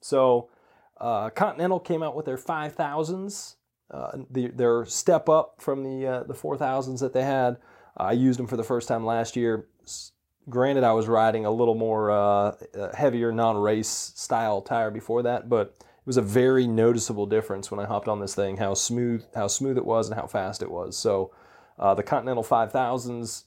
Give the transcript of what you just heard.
So uh, Continental came out with their 5000s, uh, the, their step up from the, uh, the 4000s that they had. I used them for the first time last year granted i was riding a little more uh, heavier non-race style tire before that but it was a very noticeable difference when i hopped on this thing how smooth how smooth it was and how fast it was so uh, the continental 5000s um,